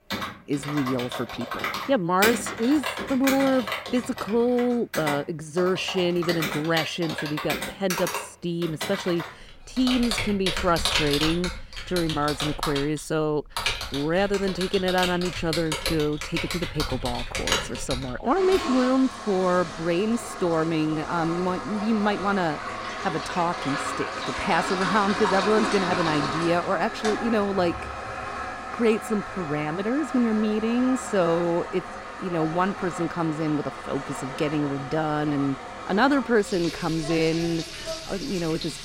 is real for people. Yeah. Mars is the ruler of. Physical uh, exertion, even aggression. So if you've got pent-up steam, especially teams can be frustrating during Mars and Aquarius. So rather than taking it out on each other, go take it to the pickleball courts or somewhere. Else. Or make room for brainstorming. Um, you want you might wanna have a talking stick to pass around because everyone's gonna have an idea or actually, you know, like create some parameters when you're meeting. So if you know, one person comes in with a focus of getting it done, and another person comes in, you know, with this